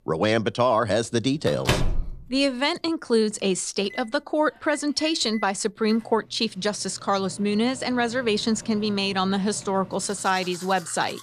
Rowan Batar has the details. The event includes a state-of-the-court presentation by Supreme Court Chief Justice Carlos Muniz, and reservations can be made on the Historical Society's